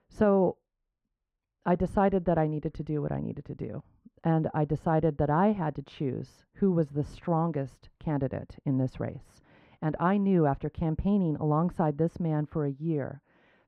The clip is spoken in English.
So I decided that I needed to do what I needed to do. And I decided that I had to choose who was the strongest candidate in this race. And I knew after campaigning alongside this man for a year